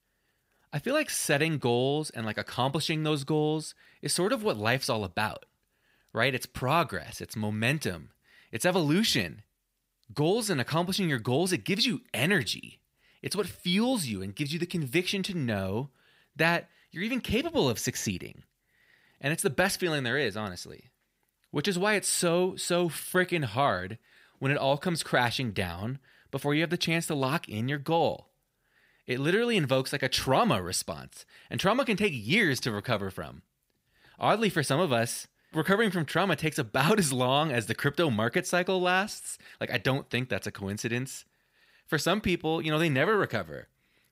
i feel like setting goals and like accomplishing those goals is sort of what life's all about right it's progress it's momentum it's evolution goals and accomplishing your goals it gives you energy it's what fuels you and gives you the conviction to know that you're even capable of succeeding and it's the best feeling there is honestly which is why it's so, so freaking hard when it all comes crashing down before you have the chance to lock in your goal. It literally invokes like a trauma response, and trauma can take years to recover from. Oddly, for some of us, recovering from trauma takes about as long as the crypto market cycle lasts. Like, I don't think that's a coincidence. For some people, you know, they never recover.